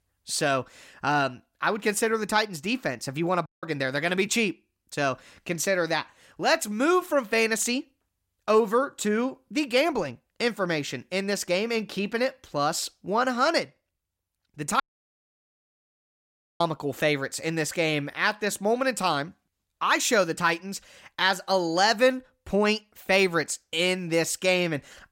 so um, i would consider the titans defense if you want to bargain there they're going to be cheap so consider that let's move from fantasy over to the gambling information in this game and keeping it plus 100 the titans astronomical favorites in this game at this moment in time i show the titans as 11 Point favorites in this game. And